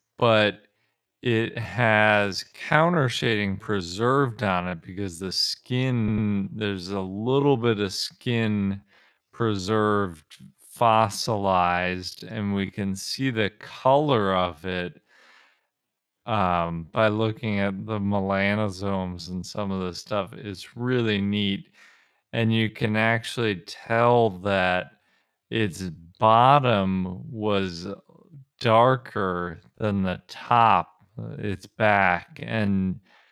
But it has countershading preserved on it because the skin, there's a little bit of skin preserved, fossilized, and we can see the color of it um, by looking at the melanosomes and some of the stuff. It's really neat. And you can actually tell that its bottom was darker than the top its back and